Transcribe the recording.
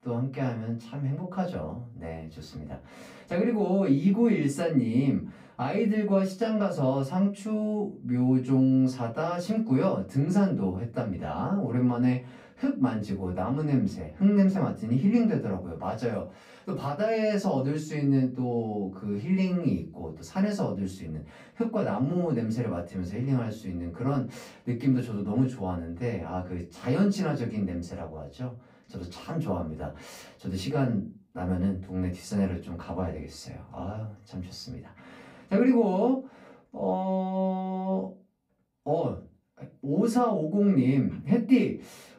함께하면 참 행복하죠. 네, 좋습니다. 자, 그리고 2914님. 아이들과 시장 가서 상추 묘종 사다 심고요. 등산도 했답니다. 오랜만에 흙 만지고 나무 냄새, 흙 냄새 맡으니 힐링 되더라고요. 맞아요. 또 바다에서 얻을 수 있는 또그 힐링이 있고 또 산에서 얻을 수 있는 흙과 나무 냄새를 맡으면서 힐링할 수 있는 그런 느낌도 저도 너무 좋아하는데, 아, 그 자연 친화적인 냄새라고 하죠. 저도 참 좋아합니다. 저도 시간 나면은 동네 디스네를 좀 가봐야 되겠어요. 아유, 참 좋습니다. 자, 그리고, 어, 어, 5450님, 햇띠,